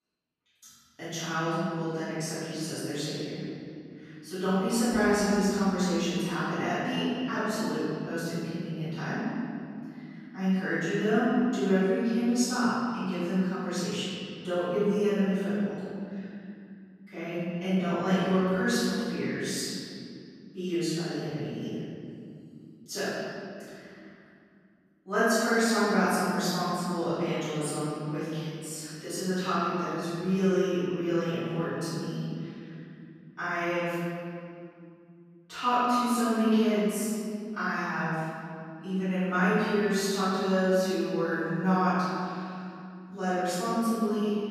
a child will then accept Jesus as their Savior. So don't be surprised if these conversations happen at the absolute most inconvenient time. I encourage you, though, do whatever you can to stop and give them conversation. Don't give the enemy foothold. Okay? And don't let your personal fears be used by the enemy either. So. Let's first talk about some responsible evangelism with kids. This is a topic that is really, really important to me. I have talked to so many kids. I have, even in my peers, talked to those who were not led responsibly